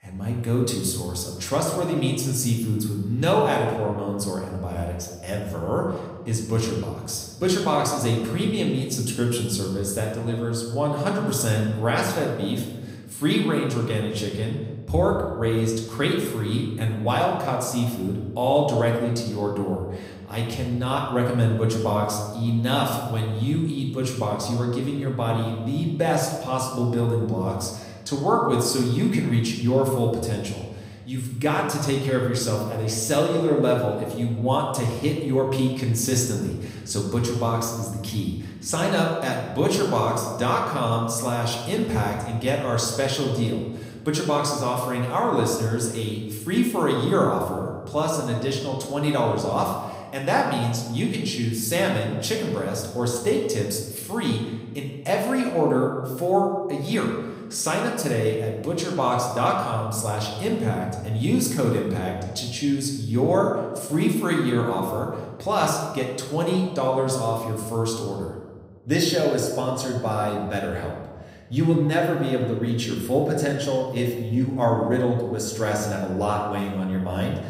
And my go to source of trustworthy meats and seafoods with no added hormones or antibiotics ever is ButcherBox. ButcherBox is a premium meat subscription service that delivers 100% grass fed beef, free range organic chicken. Pork raised crate free and wild caught seafood, all directly to your door. I cannot recommend ButcherBox enough. When you eat ButcherBox, you are giving your body the best possible building blocks to work with, so you can reach your full potential. You've got to take care of yourself at a cellular level if you want to hit your peak consistently. So ButcherBox is the key. Sign up at butcherbox.com/impact and get our special deal. ButcherBox is off offering our listeners a free for a year offer plus an additional $20 off and that means you can choose salmon, chicken breast or steak tips free in every order for a year. Sign up today at butcherbox.com/impact and use code IMPACT to choose your free for a year offer plus get $20 off your first order. This show is sponsored by BetterHelp. You will never be able to reach your full potential if you are riddled with stress and have a lot weighing on your mind.